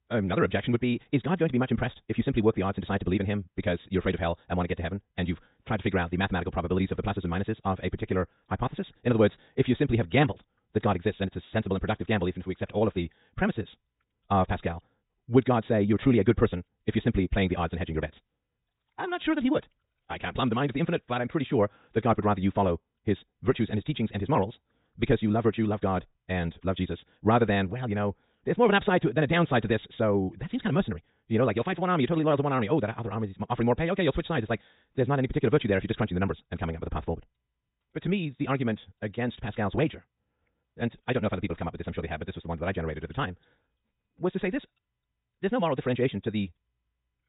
another objection would be: Is God going to be much impressed if you simply work the odds and decide to believe in Him because you're afraid of hell and want to get to heaven, and you've tried to figure out the mathematical probabilities of the pluses and minuses of a particular? Hypothesis? In other words, if you simply have gambled that God exists and it's a sensible and productive gamble, even if we accept all of the premises of Pascal, would God say you're truly a good person if you're simply playing the odds and hedging your bets? I'm not sure that he would. I can't plumb the mind of the infinite, but I'm pretty sure that God would rather you follow his virtues and his teachings and his morals. Because you love virtue, love God, and love Jesus, rather than, well, you know, there's more of an upside to than a downside to this. So that seems kind of mercenary. You know, like you'll fight for one army, you're totally loyal to one army. Oh, that other army is offering more pay. Okay, you'll switch sides. It's like there's not any particular virtue there if you're just crunching the numbers and coming up with a path forward. But to me, the argument against Pascal's wager. And I don't know if other people have come up with this, I'm sure they have, but this was the one that I generated at the time. Was to say, this, there's no moral differentiation to the